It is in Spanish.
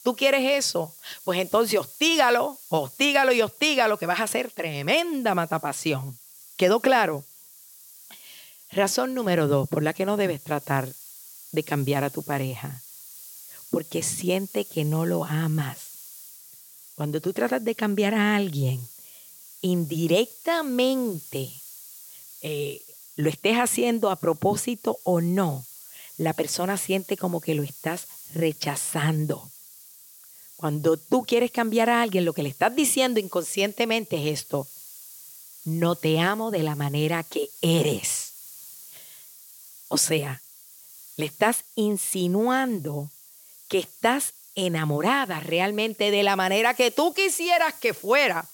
¿Tú quieres eso? Pues entonces hostígalo, hostígalo y hostígalo que vas a hacer tremenda matapasión. ¿Quedó claro? Razón número dos, por la que no debes tratar de cambiar a tu pareja porque siente que no lo amas. Cuando tú tratas de cambiar a alguien, indirectamente, eh, lo estés haciendo a propósito o no, la persona siente como que lo estás rechazando. Cuando tú quieres cambiar a alguien, lo que le estás diciendo inconscientemente es esto, no te amo de la manera que eres. O sea, le estás insinuando, que estás enamorada realmente de la manera que tú quisieras que fuera.